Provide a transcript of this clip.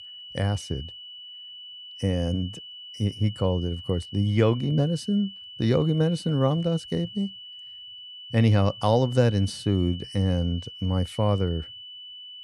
acid and he, he called it of course the yogi medicine the yogi medicine ramdas gave me anyhow all of that ensued and my father